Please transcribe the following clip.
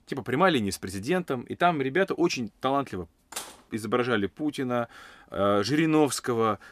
Типа прямая линия с президентом. И там ребята очень талантливо изображали Путина, э, Жириновского,